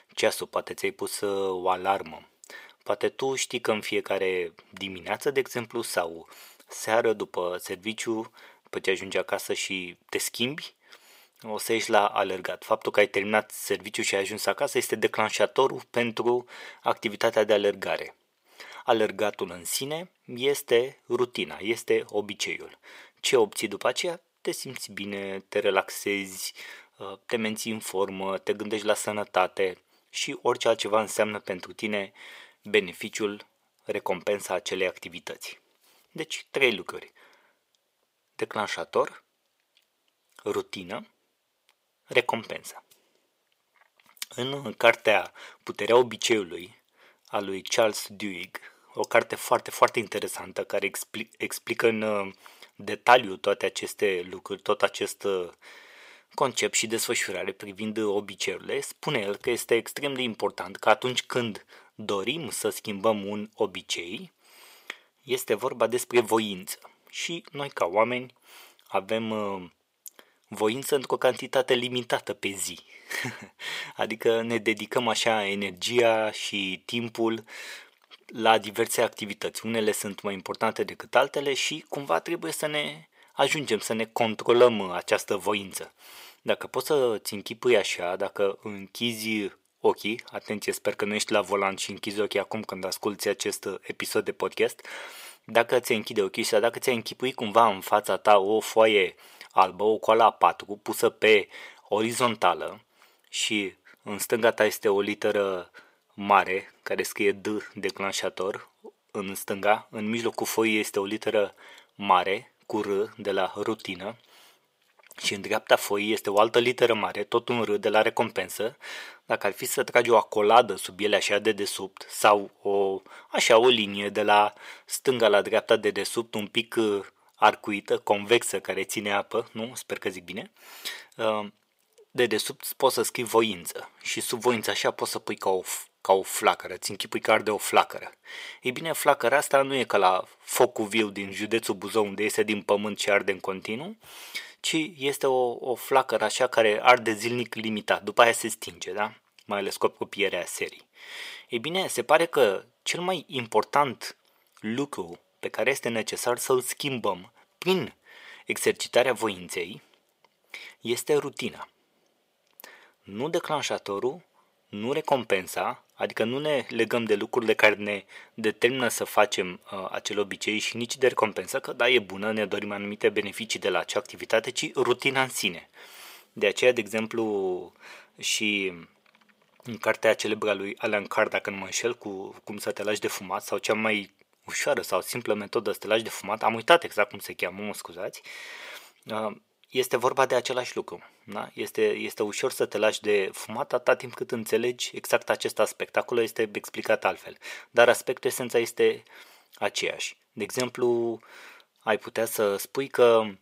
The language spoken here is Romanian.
ceasul, poate ți-ai pus o alarmă. Poate tu știi că în fiecare dimineață, de exemplu, sau seară după serviciu, după ce ajungi acasă și te schimbi, o să ieși la alergat. Faptul că ai terminat serviciu și ai ajuns acasă este declanșatorul pentru activitatea de alergare. Alergatul în sine este rutina, este obiceiul ce obții după aceea, te simți bine, te relaxezi, te menții în formă, te gândești la sănătate și orice altceva înseamnă pentru tine beneficiul, recompensa acelei activități. Deci, trei lucruri. Declanșator, rutină, recompensa. În cartea Puterea Obiceiului a lui Charles Duhigg, o carte foarte, foarte interesantă care explic, explică în detaliu toate aceste lucruri, tot acest concept și desfășurare privind obiceiurile. Spune el că este extrem de important că atunci când dorim să schimbăm un obicei, este vorba despre voință. Și noi ca oameni avem voință într o cantitate limitată pe zi. Adică ne dedicăm așa energia și timpul la diverse activități. Unele sunt mai importante decât altele și cumva trebuie să ne ajungem, să ne controlăm această voință. Dacă poți să ți închipui așa, dacă închizi ochii, atenție, sper că nu ești la volan și închizi ochii acum când asculti acest episod de podcast, dacă ți închide ochii și dacă ți-ai închipui cumva în fața ta o foaie albă, o coala A4 pusă pe orizontală și în stânga ta este o literă mare, care scrie D declanșator în stânga. În mijlocul foii este o literă mare cu R de la rutină și în dreapta foii este o altă literă mare, tot un R de la recompensă. Dacă ar fi să tragi o acoladă sub ele așa de desubt sau o, așa o linie de la stânga la dreapta de desubt un pic arcuită, convexă, care ține apă, nu? Sper că zic bine. De desubt poți să scrii voință și sub voință așa poți să pui ca o f- ca o flacără, ți închipui că arde o flacără. Ei bine, flacăra asta nu e ca la focul viu din județul Buzou unde este din pământ și arde în continuu, ci este o, o flacără așa care arde zilnic limitat, după aia se stinge, da? mai ales cu copierea serii. Ei bine, se pare că cel mai important lucru pe care este necesar să-l schimbăm prin exercitarea voinței este rutina. Nu declanșatorul, nu recompensa, Adică nu ne legăm de lucrurile de care ne determină să facem uh, acel obicei, și nici de recompensă, că da, e bună, ne dorim anumite beneficii de la acea activitate, ci rutina în sine. De aceea, de exemplu, și în cartea celebră lui Alan Carr, dacă nu mă înșel, cu cum să te lași de fumat sau cea mai ușoară sau simplă metodă să te lași de fumat, am uitat exact cum se cheamă, mă scuzați. Uh, este vorba de același lucru. Da? Este, este, ușor să te lași de fumat atât timp cât înțelegi exact acest aspect. Acolo este explicat altfel. Dar aspectul esența este aceeași. De exemplu, ai putea să spui că